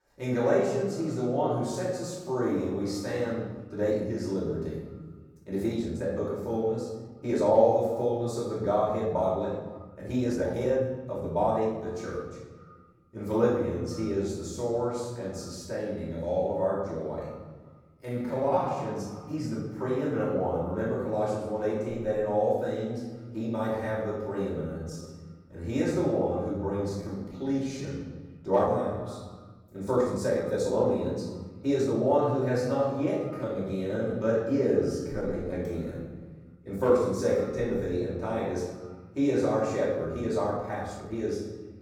In Galatians, He's the one who sets us free, and we stand today in His liberty. In Ephesians, that book of fullness, he is all the fullness of the godhead bodily and he is the head of the body the church in philippians he is the source and sustaining of all of our joy in colossians he's the preeminent one remember colossians 1:18 that in all things he might have the preeminence and he is the one who brings completion to our lives in first and second thessalonians he is the one who has not yet come again but is coming again in 1 and 2 Timothy and Titus, he is our shepherd. He is our pastor. He is,